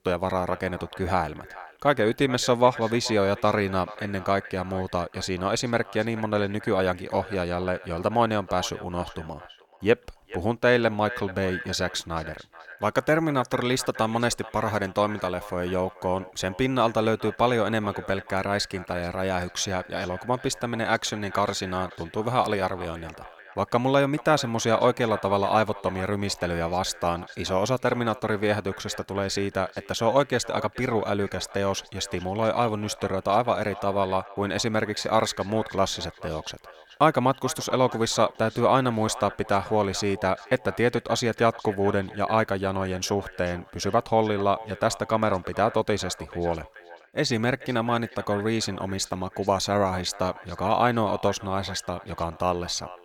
varaa rakennetut kyhäilmät. Kaiken ytimessä on vahva visio ja tarina, ennen kaikkea muuta, ja siinä on esimerkkejä niin monelle nykyajankin ohjaajalle, joilta moni on päässyt unohtumaan. Jep, puhun teille Michael Bay ja Zack Snyder. Vaikka Terminator listataan monesti parhaiden toimintaleffojen joukkoon, sen pinnalta löytyy paljon enemmän kuin pelkkää räiskintää ja räjähyksiä, ja elokuvan pistäminen actionin karsinaan tuntuu vähän aliarvioinnilta. Vaikka mulla ei ole mitään semmoisia oikealla tavalla aivottomia rymistelyjä vastaan, iso osa terminatorin viehätyksestä tulee siitä, että se on oikeasti aika piru teos ja stimuloi aivon nysteröitä aivan eri tavalla kuin esimerkiksi Arska muut klassiset teokset. Aika matkustuselokuvissa täytyy aina muistaa pitää huoli siitä, että tietyt asiat jatkuvuuden ja aikajanojen suhteen pysyvät hollilla ja tästä kameron pitää totisesti huole. Esimerkkinä mainittakoon Reesin omistama kuva Sarahista, joka on ainoa otos naisesta, joka on tallessa.